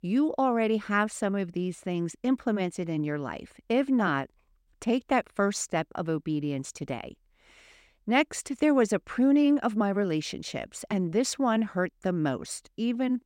you already have some of these things implemented in your life. If not, take that first step of obedience today. Next, there was a pruning of my relationships, and this one hurt the most, even